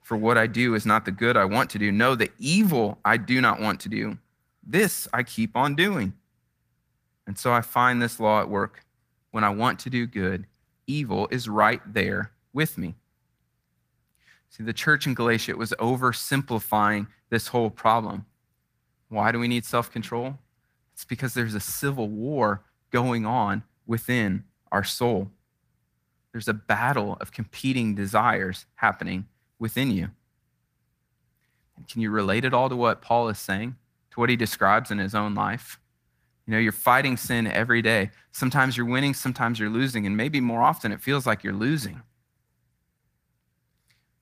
For what I do is not the good I want to do. No, the evil I do not want to do. This I keep on doing. And so I find this law at work. When I want to do good, evil is right there with me. See, the church in Galatia it was oversimplifying this whole problem. Why do we need self control? it's because there's a civil war going on within our soul there's a battle of competing desires happening within you and can you relate it all to what paul is saying to what he describes in his own life you know you're fighting sin every day sometimes you're winning sometimes you're losing and maybe more often it feels like you're losing